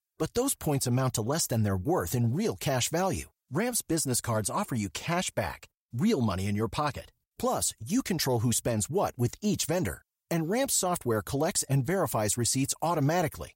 but those points amount to less than their worth in real cash value. Ramp's business cards offer you cash back, real money in your pocket. Plus, you control who spends what with each vendor. And RAMP software collects and verifies receipts automatically,